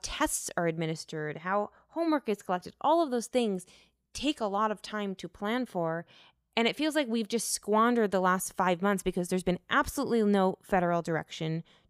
tests are administered, how homework is collected. All of those things take a lot of time to plan for. And it feels like we've just squandered the last five months because there's been absolutely no federal direction